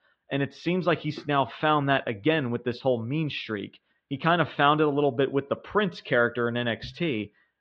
and it seems like he's now found that again with this whole mean streak. He kind of found it a little bit with the Prince character in NXT,